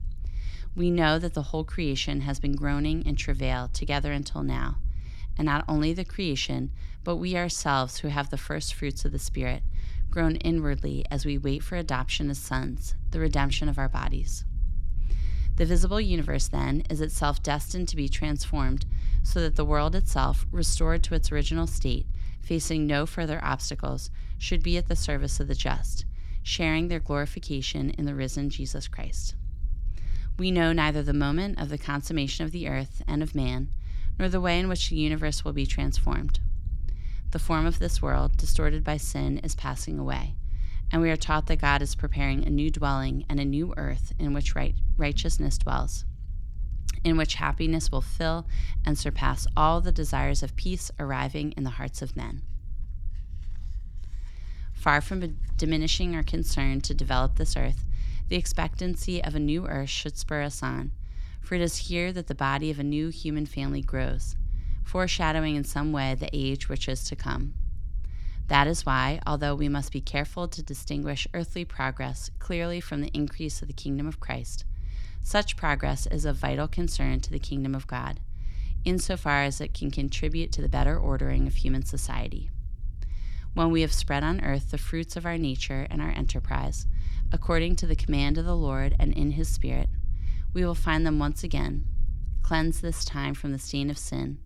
We know that the whole creation has been groaning in travail together until now, and not only the creation, but we ourselves who have the first fruits of the Spirit, groan inwardly as we wait for adoption as sons, the redemption of our bodies. The visible universe, then, is itself destined to be transformed so that the world itself, restored to its original state, facing no further obstacles, should be at the service of the just, sharing their glorification in the risen Jesus Christ. We know neither the moment of the consummation of the earth and of man, nor the way in which the universe will be transformed. The form of this world, distorted by sin, is passing away, and we are taught that God is preparing a new dwelling and a new earth in which right. Righteousness dwells, in which happiness will fill and surpass all the desires of peace arriving in the hearts of men. Far from diminishing our concern to develop this earth, the expectancy of a new earth should spur us on, for it is here that the body of a new human family grows, foreshadowing in some way the age which is to come. That is why, although we must be careful to distinguish earthly progress clearly from the increase of the kingdom of Christ, such progress is of vital concern to the kingdom of God, insofar as it can contribute to the better ordering of human society. When we have spread on earth the fruits of our nature and our enterprise, according to the command of the Lord and in his Spirit, we will find them once again, cleansed this time from the stain of sin,